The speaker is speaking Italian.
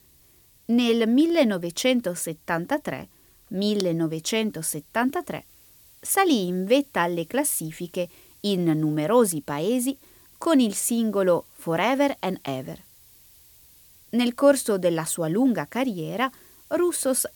Nel 1973 1973 salì in vetta alle classifiche in numerosi paesi con il singolo Forever and Ever. Nel corso della sua lunga carriera, Russos